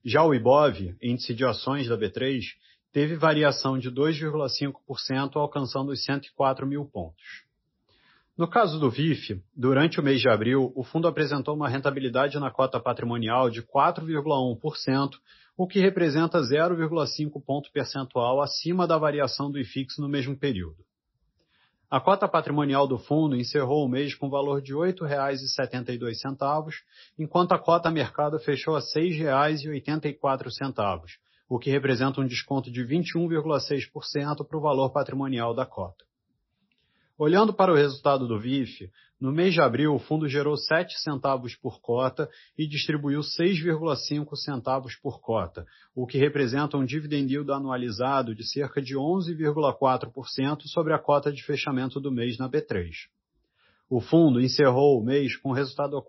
Já o IBOV, índice de ações da B3, teve variação de 2,5%, alcançando os 104 mil pontos. No caso do VIF, durante o mês de abril, o fundo apresentou uma rentabilidade na cota patrimonial de 4,1%, o que representa 0,5 ponto percentual acima da variação do IFIX no mesmo período. A cota patrimonial do fundo encerrou o mês com um valor de R$ 8.72, enquanto a cota mercado fechou a R$ 6.84, o que representa um desconto de 21,6% para o valor patrimonial da cota. Olhando para o resultado do VIF, no mês de abril o fundo gerou sete centavos por cota e distribuiu 6,5 centavos por cota, o que representa um dividend yield anualizado de cerca de 11,4% sobre a cota de fechamento do mês na B3. O fundo encerrou o mês com resultado